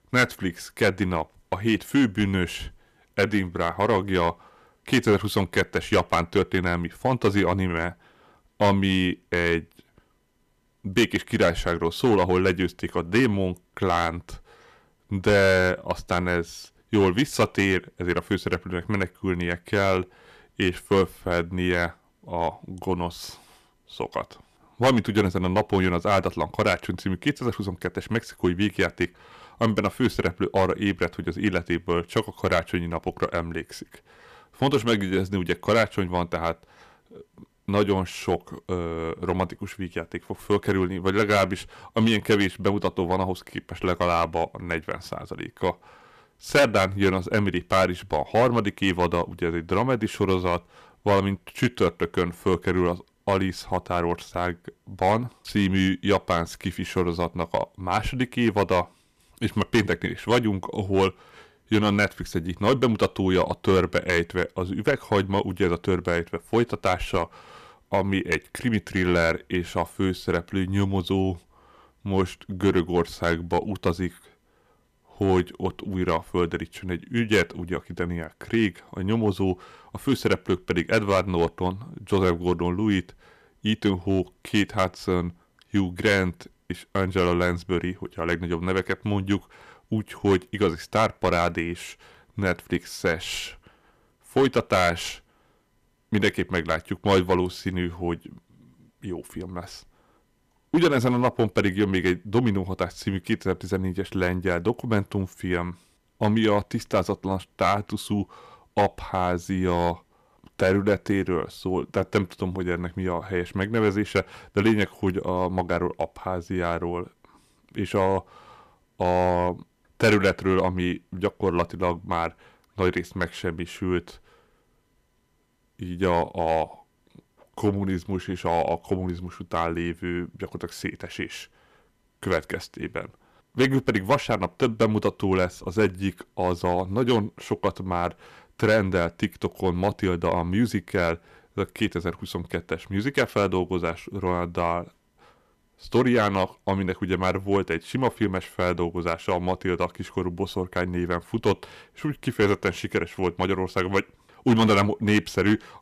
Netflix keddi nap, a hét főbűnös Edimbrá haragja, 2022-es japán történelmi fantasy anime, ami egy békés királyságról szól, ahol legyőzték a démon klánt, de aztán ez jól visszatér, ezért a főszereplőnek menekülnie kell, és fölfednie a gonosz szokat. Valamint ugyanezen a napon jön az áldatlan karácsony című 2022-es mexikói végjáték, amiben a főszereplő arra ébredt, hogy az életéből csak a karácsonyi napokra emlékszik. Fontos megjegyezni, ugye karácsony van, tehát nagyon sok uh, romantikus vígjáték fog fölkerülni, vagy legalábbis amilyen kevés bemutató van, ahhoz képest legalább a 40%-a. Szerdán jön az Emily Párizsban harmadik évada, ugye ez egy dramedi sorozat, valamint csütörtökön fölkerül az Alice Határországban című japán sci-fi sorozatnak a második évada, és már pénteknél is vagyunk, ahol jön a Netflix egyik nagy bemutatója, a törbe ejtve az üveghagyma, ugye ez a törbe ejtve folytatása, ami egy krimi thriller és a főszereplő nyomozó most Görögországba utazik, hogy ott újra földerítson egy ügyet, ugye aki Daniel Craig, a nyomozó, a főszereplők pedig Edward Norton, Joseph Gordon Lewitt, Ethan Hawke, Kate Hudson, Hugh Grant és Angela Lansbury, hogyha a legnagyobb neveket mondjuk, úgyhogy igazi sztárparád és Netflixes folytatás, mindenképp meglátjuk, majd valószínű, hogy jó film lesz. Ugyanezen a napon pedig jön még egy Dominó hatás című 2014-es lengyel dokumentumfilm, ami a tisztázatlan státuszú Abházia területéről szól. Tehát nem tudom, hogy ennek mi a helyes megnevezése, de a lényeg, hogy a magáról Abháziáról és a, a területről, ami gyakorlatilag már nagy nagyrészt megsemmisült így a, a kommunizmus és a, a kommunizmus után lévő gyakorlatilag szétesés következtében. Végül pedig vasárnap több bemutató lesz, az egyik az a nagyon sokat már trendel TikTokon Matilda a musical, ez a 2022-es musical feldolgozás Ronald Dahl aminek ugye már volt egy sima filmes feldolgozása, a Matilda kiskorú boszorkány néven futott, és úgy kifejezetten sikeres volt Magyarországon, vagy úgy mondanám népszerű,